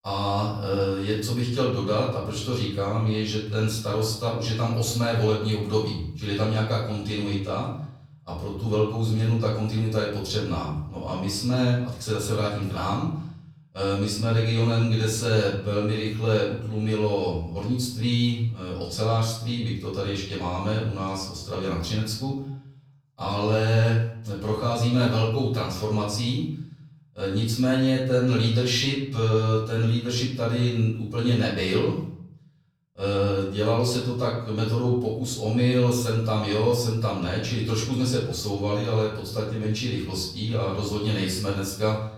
A je, co bych chtěl dodat, a proč to říkám, je, že ten starosta už je tam osmé volební období, čili tam nějaká kontinuita a pro tu velkou změnu ta kontinuita je potřebná. No a my jsme, a teď se zase vrátím k nám, my jsme regionem, kde se velmi rychle utlumilo hornictví, ocelářství, byť to tady ještě máme u nás v Ostravě na Třinecku, ale procházíme velkou transformací. Nicméně ten leadership, ten leadership tady úplně nebyl. Dělalo se to tak metodou pokus omyl, jsem tam jo, jsem tam ne, čili trošku jsme se posouvali, ale podstatně menší rychlostí a rozhodně nejsme dneska